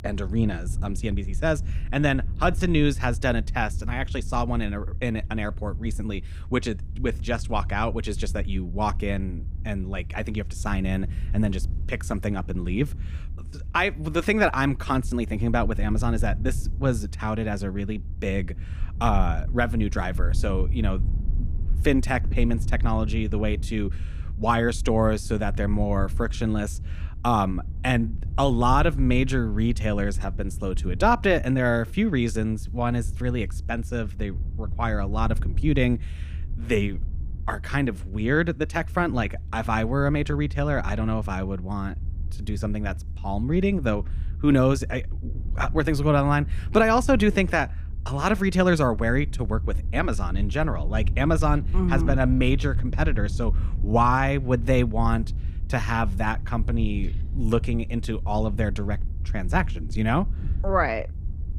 and arenas, um, CNBC says. And then Hudson News has done a test. And I actually saw one in, a, in an airport recently, which is with Just Walk Out, which is just that you walk in and like, I think you have to sign in and then just pick something up and leave. I The thing that I'm constantly thinking about with Amazon is that this was touted as a really big uh revenue driver so you know fintech payments technology the way to wire stores so that they're more frictionless um and a lot of major retailers have been slow to adopt it and there are a few reasons one is it's really expensive they require a lot of computing they are kind of weird at the tech front like if i were a major retailer i don't know if i would want to do something that's palm reading though who knows where things will go down the line but i also do think that a lot of retailers are wary to work with Amazon in general. Like Amazon mm-hmm. has been a major competitor. So, why would they want to have that company looking into all of their direct transactions, you know? Right.